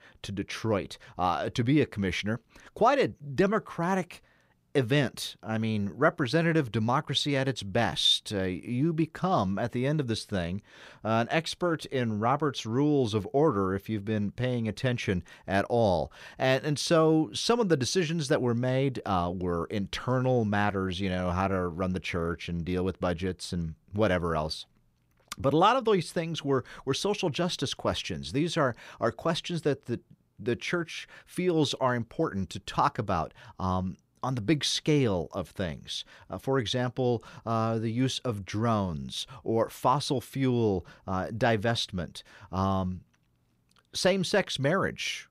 to Detroit uh, to be a commissioner. Quite a Democratic. Event. I mean, representative democracy at its best. Uh, you become, at the end of this thing, uh, an expert in Robert's rules of order if you've been paying attention at all. And, and so some of the decisions that were made uh, were internal matters, you know, how to run the church and deal with budgets and whatever else. But a lot of those things were, were social justice questions. These are, are questions that the, the church feels are important to talk about. Um, on the big scale of things. Uh, for example, uh, the use of drones or fossil fuel uh, divestment. Um, Same sex marriage